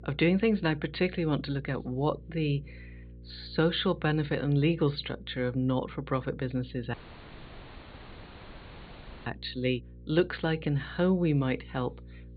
of doing things. And I particularly want to look at what the Social benefit and legal structure of not for profit businesses actually looks like, and how we might help